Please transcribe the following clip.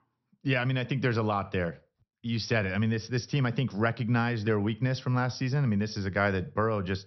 Yeah, I mean, I think there's a lot there. You said it. I mean, this this team, I think, recognized their weakness from last season. I mean, this is a guy that Burrow